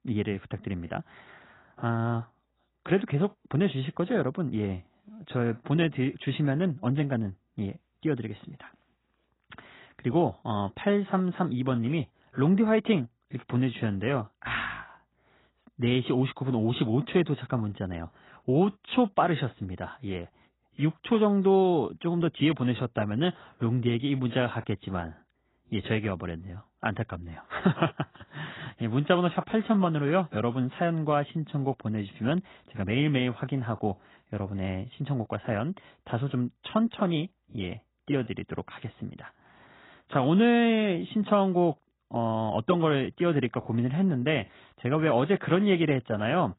이해를 부탁드립니다. 아, 그래도 계속 보내주실 거죠? 여러분. 예, 저 보내주시면 은 언젠가는 예, 띄워드리겠습니다. 그리고 8332번님이 롱디 화이팅 이렇게 보내주셨는데요. 아, 4시 59분 55초에 도착한 문자네요. 5초 빠르셨습니다. 예, 6초 정도 조금 더 뒤에 보내셨다면은 롱디에게 이 문자가 갔겠지만, 예, 저에게 와버렸네요. 안타깝네요. 예, 문자번호 샷 #8000번으로요. 여러분 사연과 신청곡 보내주시면 제가 매일 매일 확인하고 여러분의 신청곡과 사연 다소 좀 천천히 예띄워드리도록 하겠습니다. 자 오늘 신청곡 어, 어떤 걸 띄워드릴까 고민을 했는데 제가 왜 어제 그런 얘기를 했잖아요.